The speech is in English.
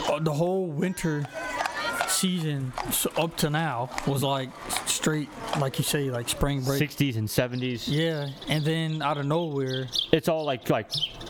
the whole winter season so up to now was like straight like you say like spring break 60s and 70s yeah and then out of nowhere it's all like like